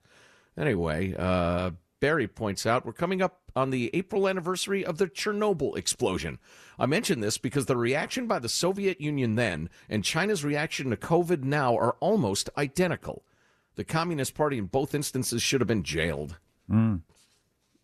anyway uh, barry points out we're coming up on the april anniversary of the chernobyl explosion i mentioned this because the reaction by the soviet union then and china's reaction to covid now are almost identical the Communist Party in both instances should have been jailed. Mm.